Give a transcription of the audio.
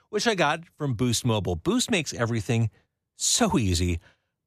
which I got from Boost Mobile. Boost makes everything so easy.